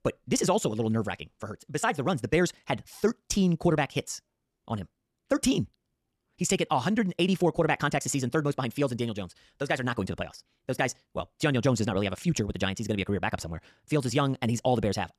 but this is also a little nerve-wracking for Hertz besides the runs the Bears had 13 quarterback hits on him 13. He's taken 184 quarterback contacts this season, third most behind Fields and Daniel Jones. Those guys are not going to the playoffs. Those guys, well, Daniel Jones does not really have a future with the Giants. He's going to be a career backup somewhere. Fields is young and he's all the Bears have.